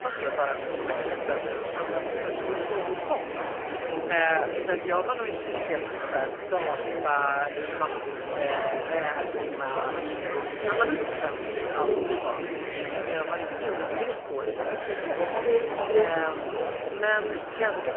åt det bara för någon vecka sedan. Över här, men hur kunde du bli en sån? Eh, för att jag var nog inte speciellt så här, data, matte, räkna. Mm. Analytisk har jag nog kanske alltid varit. Men, men jag var inte inne på det spåret när vi pluggade. Eh, men ganska